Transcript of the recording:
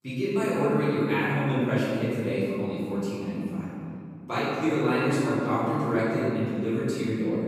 begin by ordering your at-home impression kit today for only $14.95 bite clear aligners are doctor directed and delivered to your door